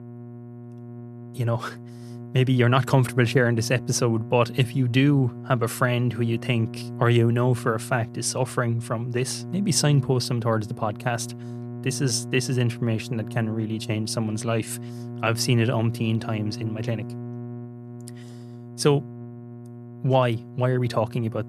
you know, maybe you're not comfortable sharing this episode, but if you do have a friend who you think or you know for a fact is suffering from this, maybe signpost them towards the podcast. This is this is information that can really change someone's life. I've seen it umpteen times in my clinic. So why? Why are we talking about